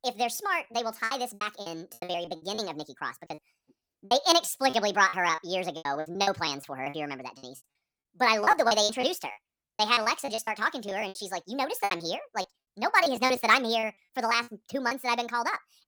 if they're smart, they will tie this back in to the very beginning of Nikki Cross because they inexplicably brought her up years ago with no plans for her if you remember that, Denise. But I love the way they introduced her. They had Alexa just start talking to her, and she's like, You notice that I'm here? Like, nobody has noticed that I'm here for the last two months that I've been called up.